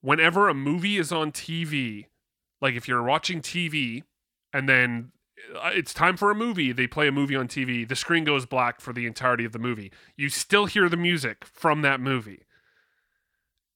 whenever a movie is on tv like if you're watching tv and then it's time for a movie. They play a movie on TV. The screen goes black for the entirety of the movie. You still hear the music from that movie.